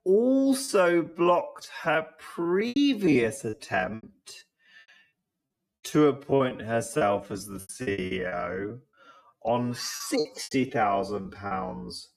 also blocked her previous attempt to appoint herself as the CEO on 60,000 pounds